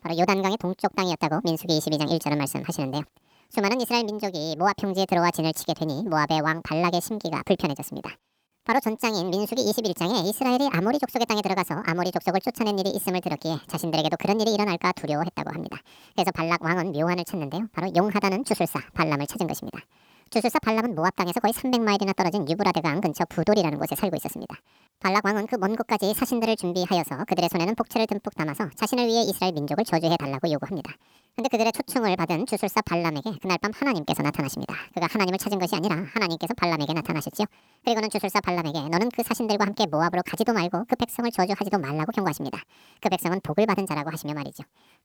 바로 요단강의 동쪽 땅이었다고 민수기 22장 1절은 말씀하시는데요. 수많은 이스라엘 민족이 모압 평지에 들어와 진을 치게 되니 모압의 왕 발락의 심기가 불편해졌습니다. 바로 전장인 민수기 21장에 이스라엘이 아모리 족속의 땅에 들어가서 아모리 족속을 쫓아낸 일이 있음을 들었기에 자신들에게도 그런 일이 일어날까 두려워했다고 합니다. 그래서 발락 왕은 묘안을 찾는데요, 바로 용하다는 주술사 발람을 찾은 것입니다. 주술사 발람은 모압 땅에서 거의 300마일이나 떨어진 유브라데강 근처 부돌이라는 곳에 살고 있었습니다. 발락 왕은 그먼 곳까지 사신들을 준비하여서 그들의 손에는 복채를 듬뿍 담아서 자신을 위해 이스라엘 민족을 저주해 달라고 요구합니다. 그런데 그들의 초충을 받은 주술사 발람에게 그날 밤 하나님께서 나타나십니다. 그가 하나님을 찾은 것이 아니라 하나님께서 발람에게 나타나셨지요. 그리고는 주술사 발람에게 너는 그 사신들과 함께 모압으로 가지도 말고 그 백성을 저주하지도 말라고 경고하십니다. 그 백성은 복을 받은 자라고 하시며 말이죠.